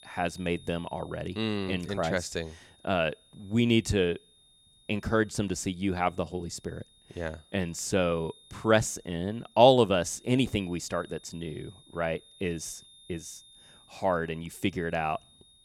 has made them already mm, in christ interesting. Uh, we need to encourage them to see you have the holy spirit yeah. and so press in all of us anything we start that's new right is is hard and you figure it out.